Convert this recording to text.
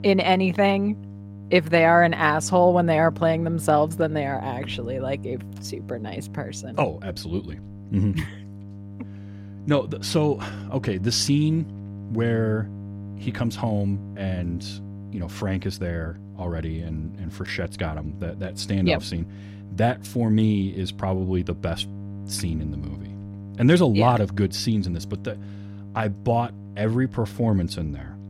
in anything, if they are an asshole when they are playing themselves, then they are actually like a super nice person. Oh, absolutely. mm-hmm. No, th- so okay. The scene where he comes home and you know Frank is there already, and and shet has got him. That that standoff yep. scene. That for me is probably the best scene in the movie. And there's a yeah. lot of good scenes in this, but the, I bought every performance in there.